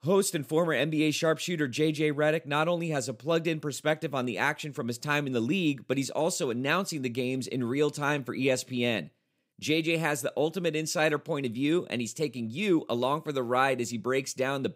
Host and former NBA sharpshooter J.J. Reddick not only has a plugged in perspective on the action from his time in the league, but he's also announcing the games in real time for ESPN. JJ has the ultimate insider point of view, and he's taking you along for the ride as he breaks down the